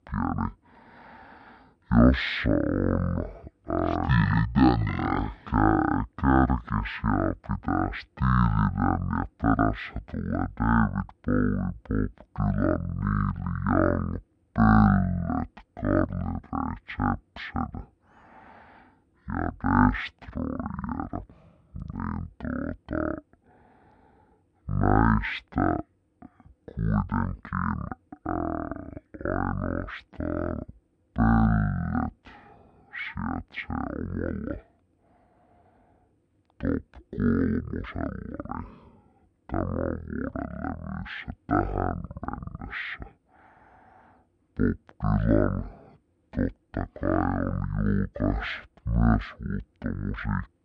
niin jossa on äh, Steel k- kärkisiä pitää Steelidän ja perässä tulee David Bowie, Bob Dylan, Neil Young, Pöllöt, Carly Rae Jepsen ja Destroyer, niin tuota, Näistä kuitenkin ää, ainoastaan pöllöt sijaitsee omalla top kolmosellani tämän vuoden levyissä tähän mennessä. Bob Dylan totta kai on julkaissut myös uutta